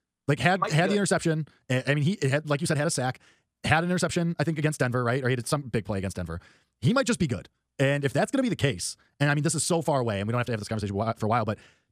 Like had he might be had good. the interception. I mean, he it had like you said, had a sack. Had an interception, I think, against Denver, right? Or he had some big play against Denver. He might just be good, and if that's going to be the case, and I mean, this is so far away, and we don't have to have this conversation for a while. But